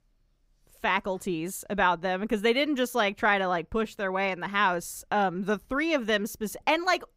Faculties about them because they didn't just like try to like push their way in the house. Um, the three of them, spe- and like